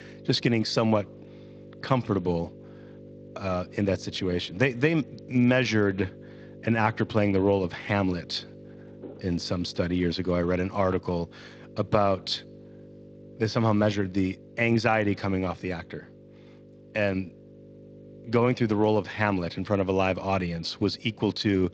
just getting somewhat comfortable uh, in that situation. They they measured an actor playing the role of Hamlet in some study years ago. I read an article about they somehow measured the anxiety coming off the actor and going through the role of Hamlet in front of a live audience was equal to